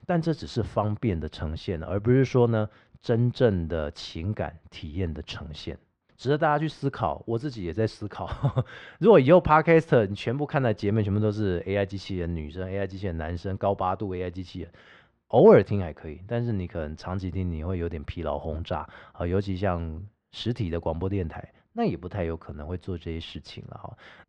但这只是方便的呈现，而不是说呢，真正的情感体验的呈现，值得大家去思考。我自己也在思考，呵呵如果以后 Podcast 你全部看的姐面全部都是 AI 机器人女生，AI 机器人男生，高八度 AI 机器人。偶尔听还可以，但是你可能长期听你会有点疲劳轰炸啊。尤其像实体的广播电台，那也不太有可能会做这些事情了哈